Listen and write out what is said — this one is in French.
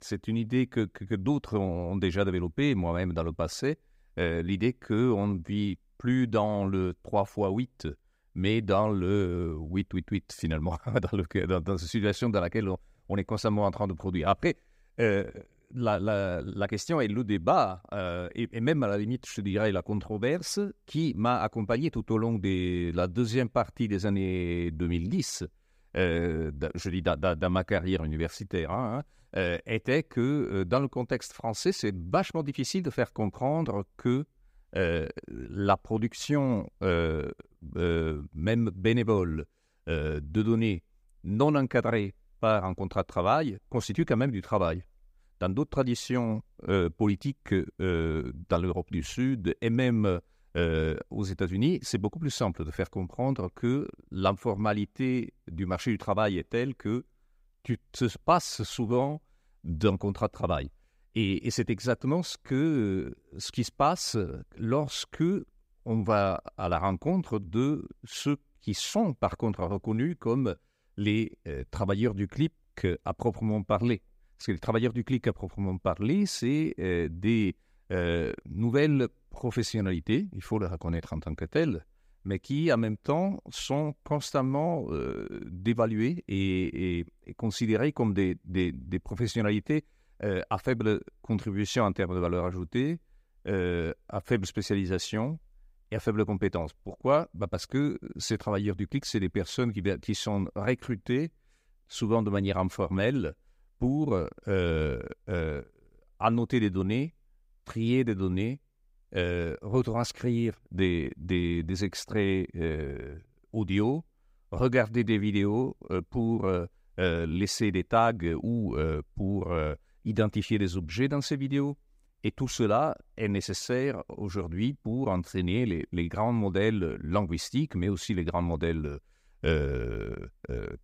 c'est une idée que, que, que d'autres ont déjà développée, moi-même dans le passé, euh, l'idée qu'on ne vit plus dans le 3 x 8, mais dans le 8 x 8, finalement, dans, le, dans, dans cette situation dans laquelle on, on est constamment en train de produire. Après, euh, la, la, la question et le débat, euh, et, et même à la limite, je dirais, la controverse qui m'a accompagné tout au long de la deuxième partie des années 2010. Euh, je dis dans da, da ma carrière universitaire, hein, euh, était que euh, dans le contexte français, c'est vachement difficile de faire comprendre que euh, la production, euh, euh, même bénévole, euh, de données non encadrées par un contrat de travail, constitue quand même du travail. Dans d'autres traditions euh, politiques, euh, dans l'Europe du Sud, et même... Euh, aux États-Unis, c'est beaucoup plus simple de faire comprendre que l'informalité du marché du travail est telle que tu te passes souvent d'un contrat de travail. Et, et c'est exactement ce, que, ce qui se passe lorsque on va à la rencontre de ceux qui sont par contre reconnus comme les euh, travailleurs du clic à proprement parler. Parce que les travailleurs du clic à proprement parler, c'est euh, des... Euh, nouvelles professionnalités, il faut les reconnaître en tant que telles, mais qui, en même temps, sont constamment euh, dévaluées et, et, et considérées comme des, des, des professionnalités euh, à faible contribution en termes de valeur ajoutée, euh, à faible spécialisation et à faible compétence. Pourquoi bah Parce que ces travailleurs du CLIC, c'est des personnes qui, qui sont recrutées, souvent de manière informelle, pour euh, euh, annoter des données. Trier des données, euh, retranscrire des, des, des extraits euh, audio, regarder des vidéos euh, pour euh, laisser des tags ou euh, pour euh, identifier des objets dans ces vidéos. Et tout cela est nécessaire aujourd'hui pour entraîner les, les grands modèles linguistiques, mais aussi les grands modèles euh,